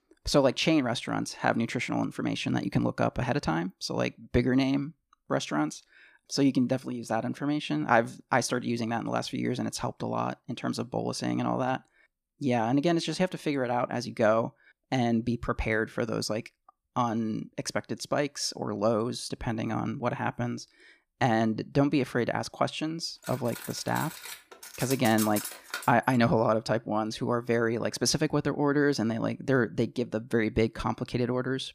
so like chain restaurants have nutritional information that you can look up ahead of time. So like bigger name restaurants. So you can definitely use that information. I've I started using that in the last few years and it's helped a lot in terms of bolusing and all that. Yeah, and again, it's just you have to figure it out as you go and be prepared for those like unexpected spikes or lows, depending on what happens and don't be afraid to ask questions of like the staff because again like I, I know a lot of type ones who are very like specific with their orders and they like they're they give the very big complicated orders